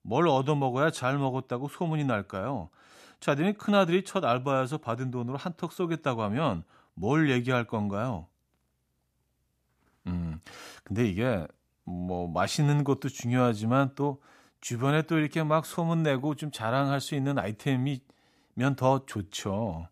뭘 얻어 먹어야 잘 먹었다고 소문이 날까요? 자큰 아들이 큰아들이 첫 알바해서 받은 돈으로 한턱 쏘겠다고 하면 뭘 얘기할 건가요? 음. 근데 이게 뭐 맛있는 것도 중요하지만 또. 주변에 또 이렇게 막 소문 내고 좀 자랑할 수 있는 아이템이면 더 좋죠. 어,